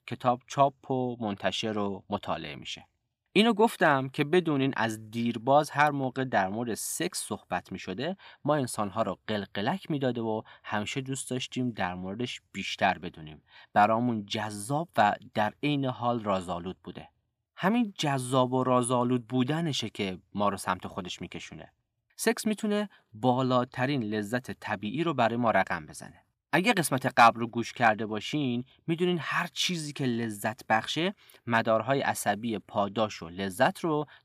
کتاب چاپ و منتشر و مطالعه میشه. اینو گفتم که بدونین از دیرباز هر موقع در مورد سکس صحبت می شده ما انسانها رو قل قلقلک می داده و همیشه دوست داشتیم در موردش بیشتر بدونیم برامون جذاب و در عین حال رازالود بوده همین جذاب و رازالود بودنشه که ما رو سمت خودش می سکس می تونه بالاترین لذت طبیعی رو برای ما رقم بزنه اگه قسمت قبل رو گوش کرده باشین میدونین هر چیزی که لذت بخشه مدارهای عصبی پاداش و لذت رو